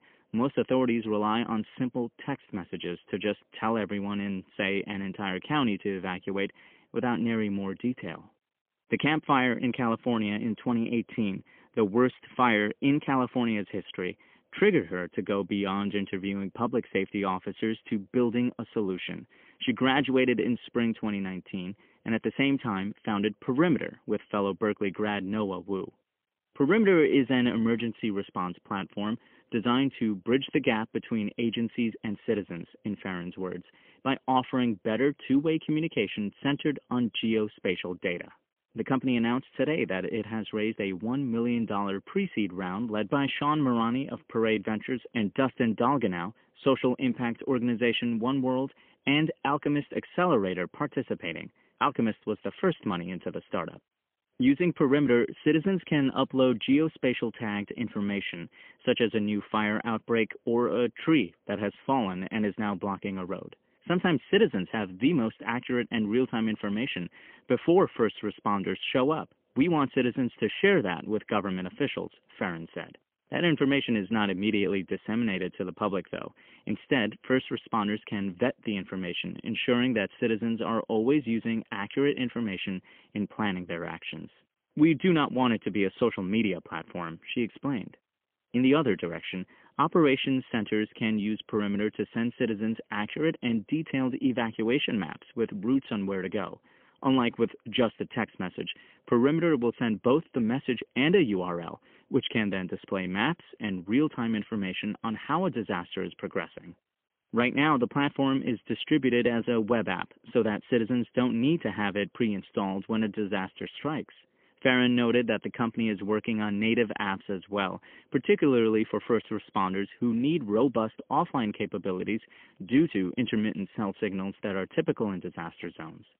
most authorities rely on simple text messages to just tell everyone in say an entire county to evacuate without nearly more detail the campfire in california in 2018 the worst fire in california's history. Triggered her to go beyond interviewing public safety officers to building a solution. She graduated in spring 2019 and at the same time founded Perimeter with fellow Berkeley grad Noah Wu. Perimeter is an emergency response platform designed to bridge the gap between agencies and citizens, in Farron's words, by offering better two way communication centered on geospatial data. The company announced today that it has raised a $1 million pre seed round led by Sean Marani of Parade Ventures and Dustin Dalganow, social impact organization One World, and Alchemist Accelerator participating. Alchemist was the first money into the startup. Using Perimeter, citizens can upload geospatial tagged information, such as a new fire outbreak or a tree that has fallen and is now blocking a road. Sometimes citizens have the most accurate and real time information before first responders show up. We want citizens to share that with government officials, Farron said. That information is not immediately disseminated to the public, though. Instead, first responders can vet the information, ensuring that citizens are always using accurate information in planning their actions. We do not want it to be a social media platform, she explained. In the other direction, operations centers can use Perimeter to send citizens accurate and detailed evacuation maps with routes on where to go. Unlike with just a text message, Perimeter will send both the message and a URL, which can then display maps and real time information on how a disaster is progressing. Right now, the platform is distributed as a web app so that citizens don't need to have it pre installed when a disaster strikes. Farron noted that the company is working on native apps as well, particularly for first responders who need robust offline capabilities due to intermittent cell signals that are typical in disaster zones.